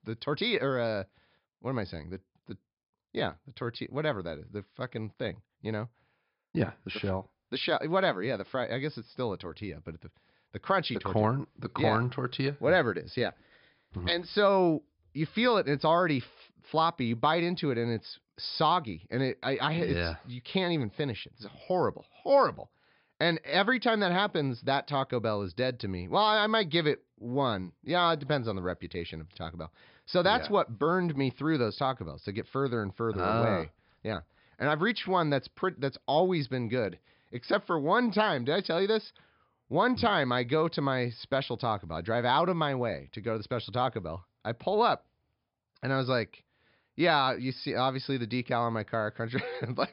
the tortilla or uh what am I saying? The yeah the tortilla whatever that is the fucking thing you know yeah the, the shell the shell whatever yeah the fry. i guess it's still a tortilla but the the crunchy the tortilla, corn the yeah. corn tortilla whatever yeah. it is yeah mm-hmm. and so you feel it it's already f- floppy you bite into it and it's soggy and it, I, I, it's yeah. you can't even finish it it's horrible horrible and every time that happens that Taco Bell is dead to me. Well, I, I might give it one. Yeah, it depends on the reputation of the Taco Bell. So that's yeah. what burned me through those Taco Bells to get further and further uh. away. Yeah. And I've reached one that's pretty that's always been good. Except for one time, did I tell you this? One time I go to my special Taco Bell, I drive out of my way to go to the special Taco Bell. I pull up. And I was like, "Yeah, you see obviously the decal on my car country